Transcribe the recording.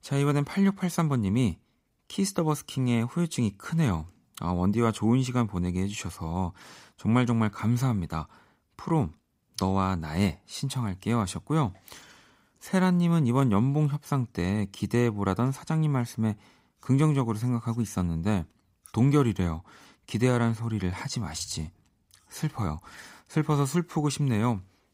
이번엔 8683번님이 키스더버스킹의 후유증이 크네요. 아 원디와 좋은 시간 보내게 해주셔서 정말 정말 감사합니다. 프롬 너와 나의 신청할게요 하셨고요. 세라님은 이번 연봉 협상 때 기대해보라던 사장님 말씀에 긍정적으로 생각하고 있었는데, 동결이래요. 기대하라는 소리를 하지 마시지. 슬퍼요. 슬퍼서 슬프고 싶네요.